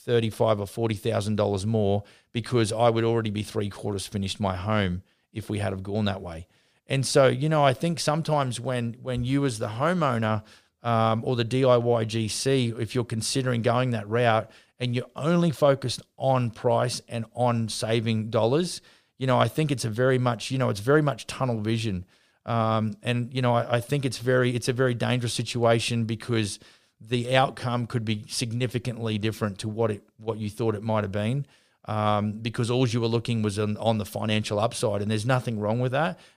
thirty five or forty thousand dollars more because I would already be three quarters finished my home if we had have gone that way. And so, you know, I think sometimes when when you as the homeowner um, or the DIY GC, if you're considering going that route and you're only focused on price and on saving dollars you know, I think it's a very much, you know, it's very much tunnel vision. Um, and, you know, I, I think it's very, it's a very dangerous situation, because the outcome could be significantly different to what it what you thought it might have been. Um, because all you were looking was on, on the financial upside, and there's nothing wrong with that.